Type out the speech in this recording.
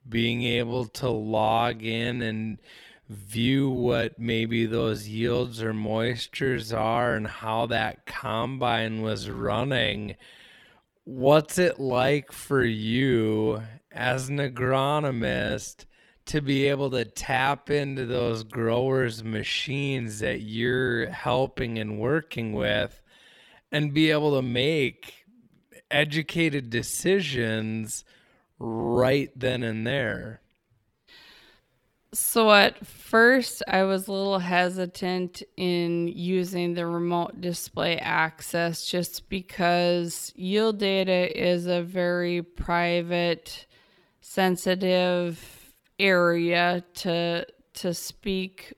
being able to log in and view what maybe those yields or moistures are and how that combine was running what's it like for you as an agronomist to be able to tap into those growers machines that you're helping and working with and be able to make educated decisions right then and there. so at first i was a little hesitant in using the remote display access just because yield data is a very private sensitive area to to speak